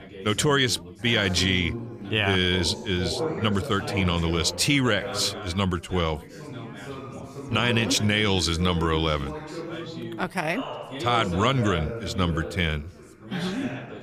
Notorious B.I.G. Yeah. is is number thirteen on the list. T-Rex is number twelve. Mm-hmm. Nine Inch Nails is number eleven. Okay. Todd Rundgren is number 10.